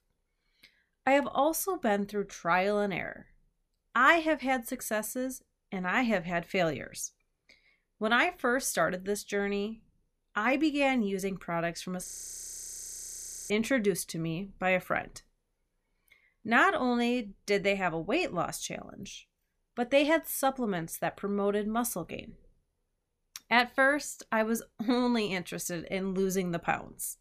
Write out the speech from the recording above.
I have also been through trial and error. I have had successes and I have had failures. When I first started this journey, I began using products from a supplement introduced to me by a friend. Not only did they have a weight loss challenge, but they had supplements that promoted muscle gain. At first, I was only interested in losing the pounds,